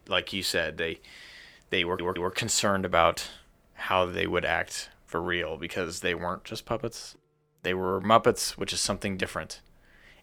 Like you said, they they were concerned about how they would act for real because they weren't just puppets; they were Muppets, which is something different.